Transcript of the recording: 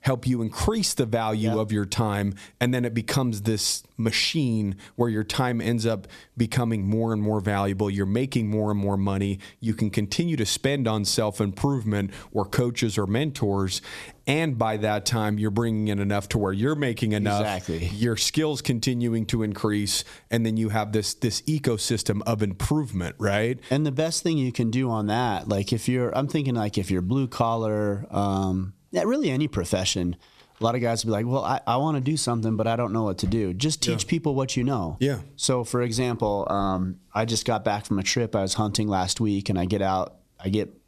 help you increase the value yep. of your time. And then it becomes this machine where your time ends up becoming more and more valuable. You're making more and more money. You can continue to spend on self improvement or coaches or mentors. And by that time, you're bringing in enough to where you're making enough. Exactly. Your skills continuing to increase, and then you have this this ecosystem of improvement, right? And the best thing you can do on that, like if you're, I'm thinking like if you're blue collar, um, yeah, really any profession, a lot of guys would be like, "Well, I, I want to do something, but I don't know what to do." Just teach yeah. people what you know. Yeah. So, for example, um, I just got back from a trip. I was hunting last week, and I get out. I get